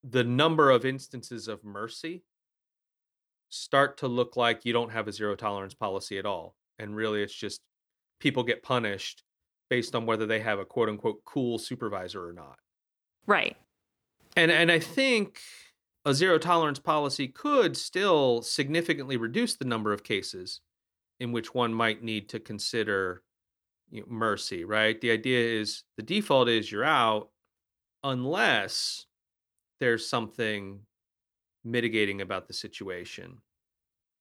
the number of instances of mercy start to look like you don't have a zero tolerance policy at all and really it's just people get punished based on whether they have a quote unquote cool supervisor or not right and and i think a zero tolerance policy could still significantly reduce the number of cases in which one might need to consider you know, mercy, right? The idea is the default is you're out unless there's something mitigating about the situation.